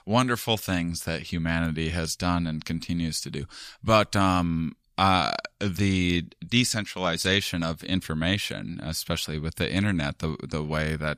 wonderful things that humanity has done and continues to do. But um uh the decentralization of information especially with the internet the the way that